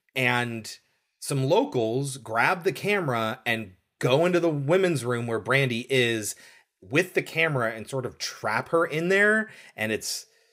And some locals grab the camera and go into the women's room where Brandy is with the camera and sort of trap her in there. And it's